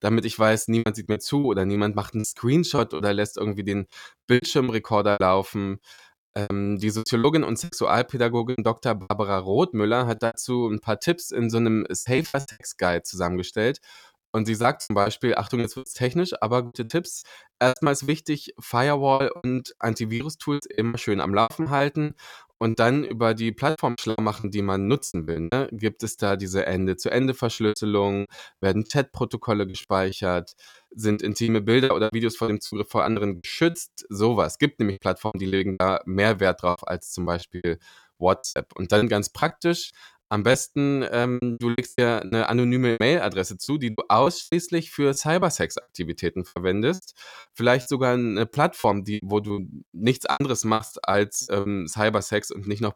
damit ich weiß, niemand sieht mir zu oder niemand macht einen Screenshot oder lässt irgendwie den Bildschirmrekorder laufen? Ähm, die Soziologin und Sexualpädagogin Dr. Barbara Rothmüller hat dazu ein paar Tipps in so einem Safer-Sex-Guide zusammengestellt. Und sie sagt zum Beispiel, Achtung, jetzt wird's technisch, aber gute Tipps. Erstmal ist wichtig, Firewall und Antivirus-Tools immer schön am Laufen halten und dann über die Plattform schlau machen, die man nutzen will. Ne? Gibt es da diese Ende-zu-Ende-Verschlüsselung? Werden Chatprotokolle gespeichert? Sind intime Bilder oder Videos vor dem Zugriff vor anderen geschützt? Sowas. Gibt nämlich Plattformen, die legen da mehr Wert drauf als zum Beispiel WhatsApp. Und dann ganz praktisch, am besten, ähm, du legst dir eine anonyme Mailadresse zu, die du ausschließlich für Cybersex-Aktivitäten verwendest. Vielleicht sogar eine Plattform, die, wo du nichts anderes machst als ähm, Cybersex und nicht noch